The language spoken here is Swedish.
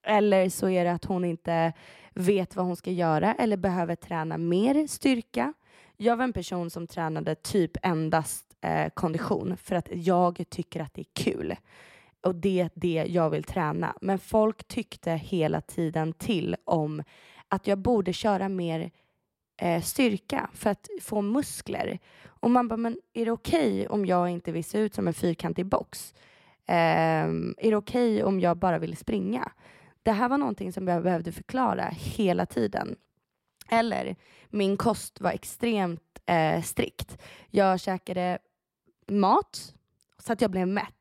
eller så är det att hon inte vet vad hon ska göra eller behöver träna mer styrka. Jag var en person som tränade typ endast eh, kondition för att jag tycker att det är kul och det är det jag vill träna. Men folk tyckte hela tiden till om att jag borde köra mer Eh, styrka för att få muskler. Och man bara, men är det okej okay om jag inte vill se ut som en fyrkantig box? Eh, är det okej okay om jag bara vill springa? Det här var någonting som jag behövde förklara hela tiden. Eller, min kost var extremt eh, strikt. Jag käkade mat så att jag blev